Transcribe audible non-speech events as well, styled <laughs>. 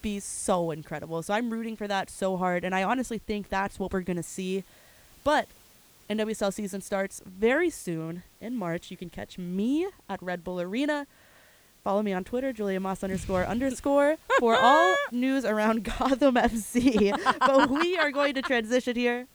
be so incredible so i'm rooting for that so hard and i honestly think that's what we're gonna see but nwcl season starts very soon in march you can catch me at red bull arena follow me on twitter julia moss underscore underscore <laughs> for all <laughs> news around gotham fc <laughs> but we are going to transition here